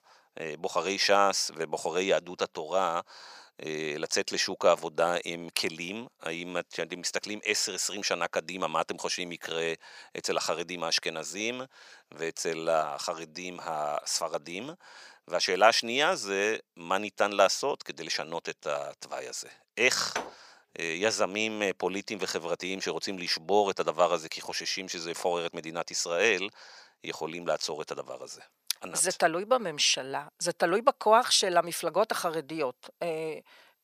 בוחרי ש"ס ובוחרי יהדות התורה לצאת לשוק העבודה עם כלים? האם אתם מסתכלים 10-20 שנה קדימה, מה אתם חושבים יקרה אצל החרדים האשכנזים ואצל החרדים הספרדים? והשאלה השנייה זה, מה ניתן לעשות כדי לשנות את התוואי הזה? איך יזמים פוליטיים וחברתיים שרוצים לשבור את הדבר הזה כי חוששים שזה יפורר את מדינת ישראל, יכולים לעצור את הדבר הזה? ענת. זה תלוי בממשלה, זה תלוי בכוח של המפלגות החרדיות,